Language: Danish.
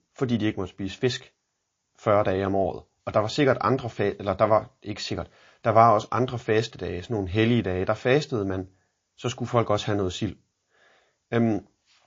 fordi de ikke måtte spise fisk 40 dage om året. Og der var sikkert andre fa- eller der var ikke sikkert, der var også andre fastedage, sådan nogle hellige dage, der fastede man, så skulle folk også have noget sild. Øhm,